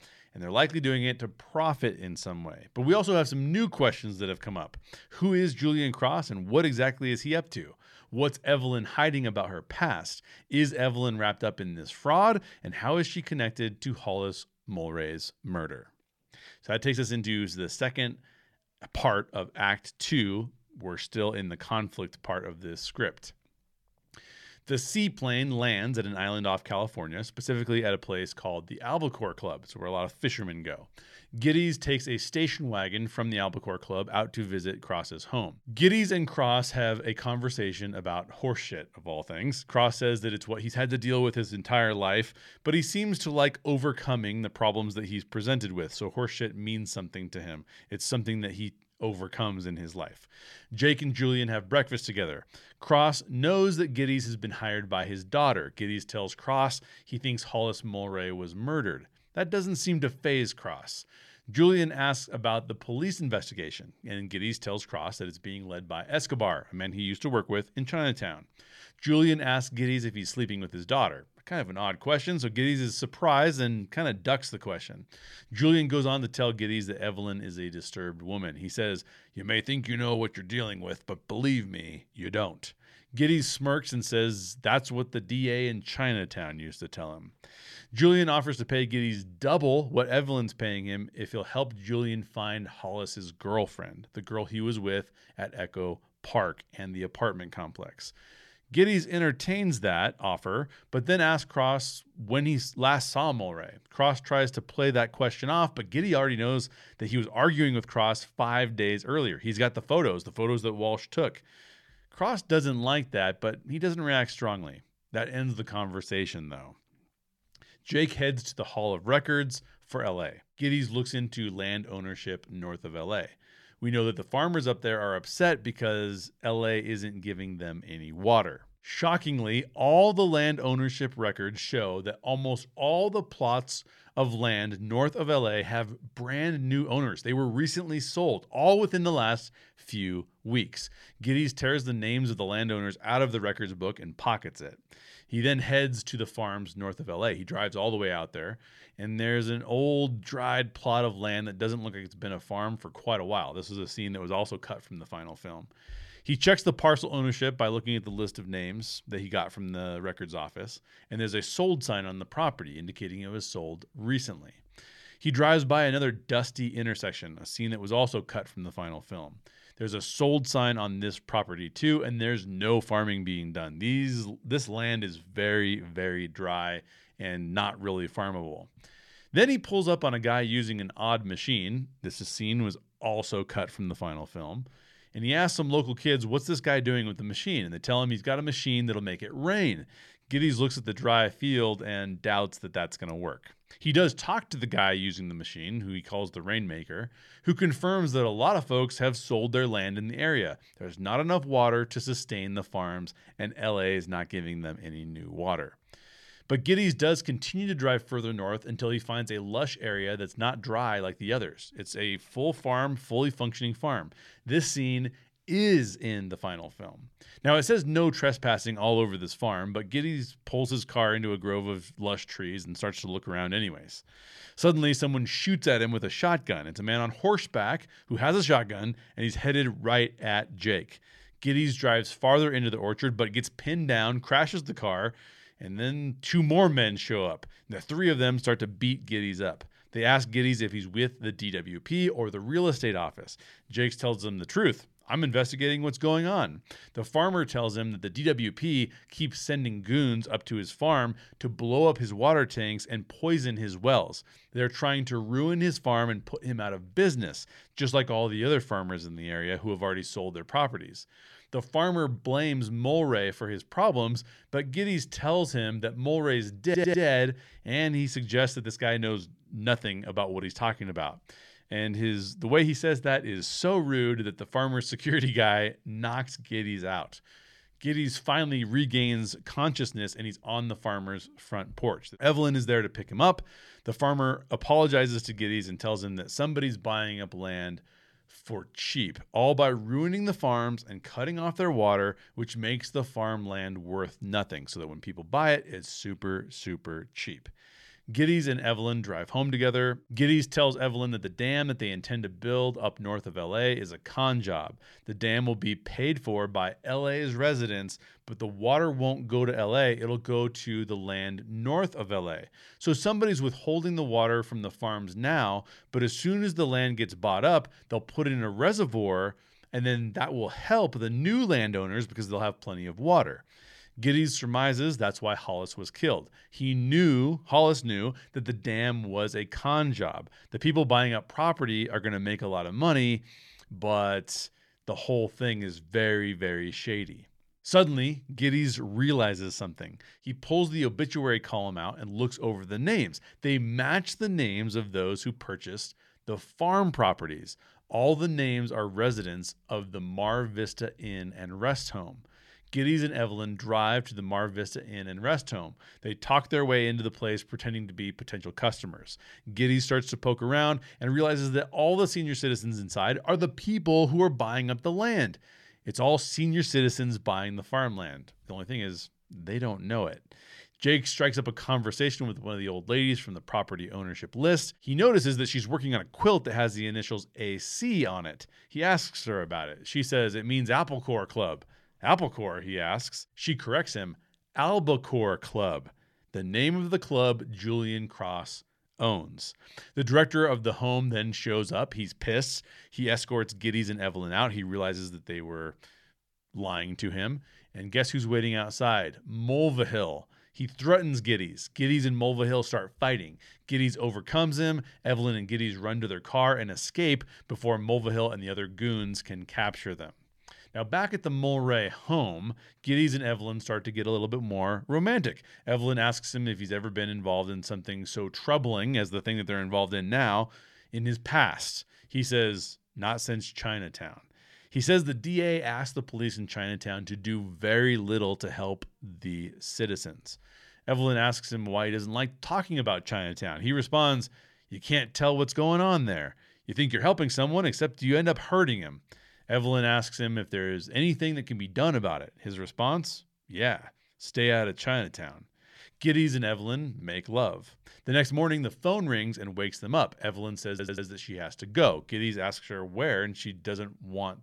And they're likely doing it to profit in some way. But we also have some new questions that have come up. Who is Julian Cross and what exactly is he up to? What's Evelyn hiding about her past? Is Evelyn wrapped up in this fraud? And how is she connected to Hollis Mulray's murder? So that takes us into the second part of Act Two. We're still in the conflict part of this script. The seaplane lands at an island off California, specifically at a place called the Albacore Club. It's where a lot of fishermen go. Giddies takes a station wagon from the Albacore Club out to visit Cross's home. Giddies and Cross have a conversation about horseshit, of all things. Cross says that it's what he's had to deal with his entire life, but he seems to like overcoming the problems that he's presented with. So horseshit means something to him. It's something that he Overcomes in his life. Jake and Julian have breakfast together. Cross knows that Giddies has been hired by his daughter. Giddies tells Cross he thinks Hollis Mulray was murdered. That doesn't seem to phase Cross. Julian asks about the police investigation, and Giddies tells Cross that it's being led by Escobar, a man he used to work with in Chinatown. Julian asks Giddies if he's sleeping with his daughter. Kind of an odd question, so Giddy's is surprised and kind of ducks the question. Julian goes on to tell Giddies that Evelyn is a disturbed woman. He says, You may think you know what you're dealing with, but believe me, you don't. Giddy's smirks and says, That's what the DA in Chinatown used to tell him. Julian offers to pay Giddies double what Evelyn's paying him if he'll help Julian find Hollis's girlfriend, the girl he was with at Echo Park and the apartment complex. Giddies entertains that offer, but then asks Cross when he last saw Mulray. Cross tries to play that question off, but Giddy already knows that he was arguing with Cross five days earlier. He's got the photos, the photos that Walsh took. Cross doesn't like that, but he doesn't react strongly. That ends the conversation, though. Jake heads to the Hall of Records for LA. Giddies looks into land ownership north of LA. We know that the farmers up there are upset because LA isn't giving them any water. Shockingly, all the land ownership records show that almost all the plots of land north of LA have brand new owners. They were recently sold, all within the last few weeks. Giddy's tears the names of the landowners out of the records book and pockets it. He then heads to the farms north of LA. He drives all the way out there, and there's an old, dried plot of land that doesn't look like it's been a farm for quite a while. This is a scene that was also cut from the final film. He checks the parcel ownership by looking at the list of names that he got from the records office and there's a sold sign on the property indicating it was sold recently. He drives by another dusty intersection, a scene that was also cut from the final film. There's a sold sign on this property too and there's no farming being done. These this land is very very dry and not really farmable. Then he pulls up on a guy using an odd machine. This scene was also cut from the final film. And he asks some local kids what's this guy doing with the machine and they tell him he's got a machine that'll make it rain. Giddies looks at the dry field and doubts that that's going to work. He does talk to the guy using the machine, who he calls the rainmaker, who confirms that a lot of folks have sold their land in the area. There's not enough water to sustain the farms and LA is not giving them any new water. But Giddy's does continue to drive further north until he finds a lush area that's not dry like the others. It's a full farm, fully functioning farm. This scene is in the final film. Now, it says no trespassing all over this farm, but Giddy's pulls his car into a grove of lush trees and starts to look around, anyways. Suddenly, someone shoots at him with a shotgun. It's a man on horseback who has a shotgun, and he's headed right at Jake. Giddy's drives farther into the orchard, but gets pinned down, crashes the car and then two more men show up the three of them start to beat giddies up they ask giddies if he's with the dwp or the real estate office jakes tells them the truth I'm investigating what's going on. The farmer tells him that the DWP keeps sending goons up to his farm to blow up his water tanks and poison his wells. They're trying to ruin his farm and put him out of business, just like all the other farmers in the area who have already sold their properties. The farmer blames Mulray for his problems, but Giddy's tells him that Mulray's dead, and he suggests that this guy knows. Nothing about what he's talking about, and his the way he says that is so rude that the farmer's security guy knocks Giddies out. giddy's finally regains consciousness, and he's on the farmer's front porch. Evelyn is there to pick him up. The farmer apologizes to Giddies and tells him that somebody's buying up land for cheap, all by ruining the farms and cutting off their water, which makes the farmland worth nothing, so that when people buy it, it's super super cheap. Giddies and Evelyn drive home together. Giddies tells Evelyn that the dam that they intend to build up north of LA is a con job. The dam will be paid for by LA's residents, but the water won't go to LA. It'll go to the land north of LA. So somebody's withholding the water from the farms now, but as soon as the land gets bought up, they'll put it in a reservoir and then that will help the new landowners because they'll have plenty of water. Giddy's surmises that's why Hollis was killed. He knew, Hollis knew that the dam was a con job. The people buying up property are gonna make a lot of money, but the whole thing is very, very shady. Suddenly, Giddy's realizes something. He pulls the obituary column out and looks over the names. They match the names of those who purchased the farm properties. All the names are residents of the Mar Vista Inn and Rest Home giddies and evelyn drive to the mar vista inn and rest home they talk their way into the place pretending to be potential customers giddies starts to poke around and realizes that all the senior citizens inside are the people who are buying up the land it's all senior citizens buying the farmland the only thing is they don't know it jake strikes up a conversation with one of the old ladies from the property ownership list he notices that she's working on a quilt that has the initials ac on it he asks her about it she says it means apple core club Applecore, he asks. She corrects him. Albacore Club, the name of the club Julian Cross owns. The director of the home then shows up. He's pissed. He escorts Giddies and Evelyn out. He realizes that they were lying to him. And guess who's waiting outside? Mulvahill. He threatens Giddies. Giddies and Mulvahill start fighting. Giddies overcomes him. Evelyn and Giddies run to their car and escape before Mulvahill and the other goons can capture them. Now back at the Mulray home, Giddies and Evelyn start to get a little bit more romantic. Evelyn asks him if he's ever been involved in something so troubling as the thing that they're involved in now in his past. He says, not since Chinatown. He says the DA asked the police in Chinatown to do very little to help the citizens. Evelyn asks him why he doesn't like talking about Chinatown. He responds, you can't tell what's going on there. You think you're helping someone, except you end up hurting him. Evelyn asks him if there is anything that can be done about it. His response yeah, stay out of Chinatown. Giddies and Evelyn make love. The next morning the phone rings and wakes them up. Evelyn says that she has to go. Giddies asks her where and she doesn't want